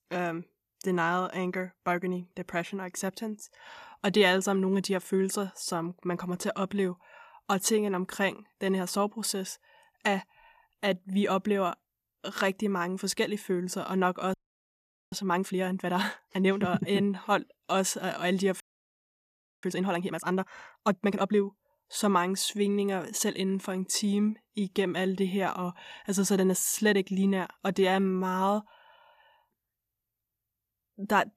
denial, anger, bargaining, depression og acceptance. Og det er alle sammen nogle af de her følelser, som man kommer til at opleve. Og tingene omkring den her soveproces er, at vi oplever rigtig mange forskellige følelser, og nok også mange flere, end hvad der er nævnt og indhold også, og alle de her følelser indholder en hel masse andre. Og man kan opleve så mange svingninger selv inden for en time igennem alt det her og, altså så den er slet ikke linær og det er meget der,